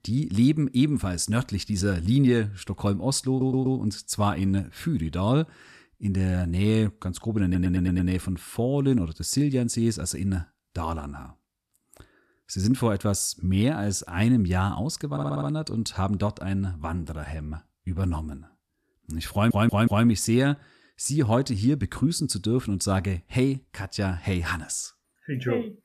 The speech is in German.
die leben ebenfalls nördlich dieser Linie Stockholm-Oslo und zwar in Fyridal, in der Nähe, ganz grob in der Nähe von Fallen oder des Siljansees, also in Dalana. Sie sind vor etwas mehr als einem Jahr ausgewandert und haben dort ein Wandererhem übernommen. Und ich freue mich sehr, Sie heute hier begrüßen zu dürfen und sage, hey Katja, hey Hannes. Hey